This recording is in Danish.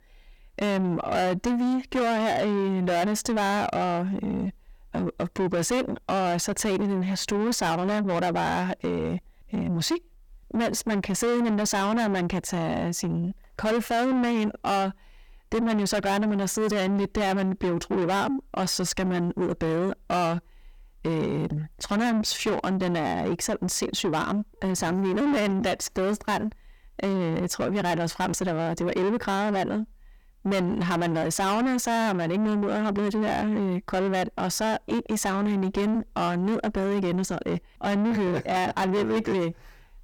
Øhm, og det vi gjorde her i lørdags, det var at, øh, at, at booke os ind og så tage ind i den her store sauna, hvor der var øh, øh, musik, mens man kan sidde i den der sauna og man kan tage sin kolde fadel med ind. Og det man jo så gør, når man har siddet derinde lidt, det er, at man bliver utrolig varm, og så skal man ud og bade. Og øh, Trondheimsfjorden, den er ikke sådan sindssygt varm øh, sammenlignet med en dansk badestrand. Øh, jeg tror, vi regnede os frem til, at det var 11 grader af vandet. Men har man været i sauna, så har man ikke noget imod at have ned i det der øh, kolde vand, og så ind i saunaen igen, og ned og bade igen, og så det. Øh. Og en nyhøl Det er virkelig,